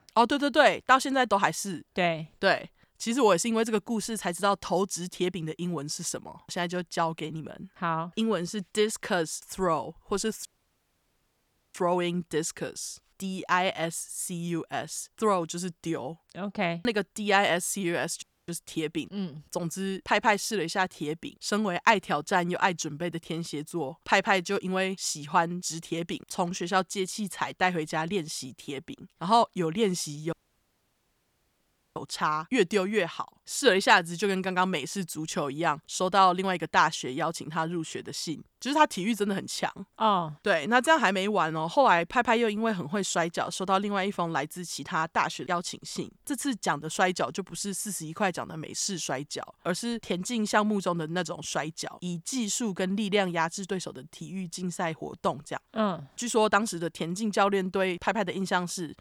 。哦，对对对，到现在都还是对对。其实我也是因为这个故事才知道投掷铁饼的英文是什么。现在就教给你们，好，英文是 discus throw 或是 throwing discus。d i s c u s throw 就是丢，OK，那个 d i s c u s 就是铁饼，嗯，总之派派试了一下铁饼。身为爱挑战又爱准备的天蝎座，派派就因为喜欢掷铁饼，从学校接器材带回家练习铁饼，然后有练习有差，越丢越好。试了一下子，就跟刚刚美式足球一样，收到另外一个大学邀请他入学的信。就是他体育真的很强啊，oh. 对，那这样还没完哦。后来派派又因为很会摔跤，收到另外一封来自其他大学的邀请信。这次讲的摔跤就不是四十一块讲的美式摔跤，而是田径项目中的那种摔跤，以技术跟力量压制对手的体育竞赛活动。这样，嗯、oh.，据说当时的田径教练对派派的印象是